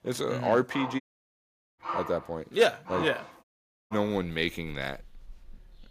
It's an mm-hmm. RPG at that point. Yeah. Like, yeah. no one making that?